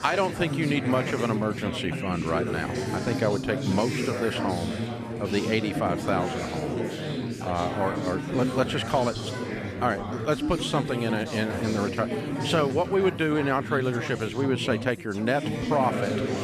i don't think you need much of an emergency fund right now i think i would take most of this home of the eighty-five thousand home, uh, or, or let, let's just call it. All right, let's put something in a, in, a, in the retire. So, what we would do in entree leadership is we would say, take your net profit,